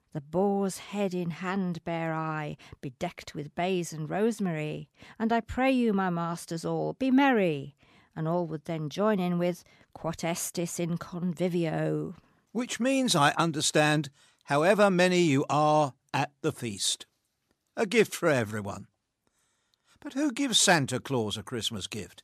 The boar's head in hand bear I, bedecked with bays and rosemary. And I pray you, my masters all, be merry. And all would then join in with quatestis in convivio. Which means, I understand, however many you are at the feast. A gift for everyone. But who gives Santa Claus a Christmas gift?